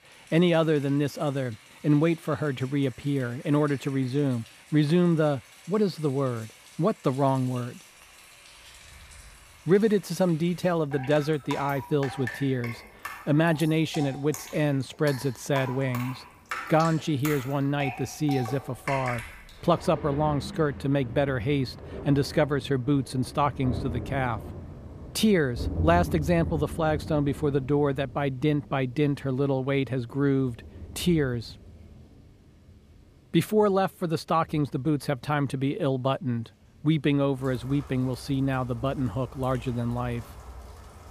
any other than this other, and wait for her to reappear in order to resume, resume the what is the word, what the wrong word. Riveted to some detail of the desert, the eye fills with tears. Imagination, at wit's end, spreads its sad wings. Gone, she hears one night the sea as if afar, plucks up her long skirt to make better haste, and discovers her boots and stockings to the calf. Tears. Last example, the flagstone before the door that by dint by dint her little weight has grooved. Tears. Before left for the stockings, the boots have time to be ill buttoned. Weeping over as weeping, we'll see now the button-hook larger than life.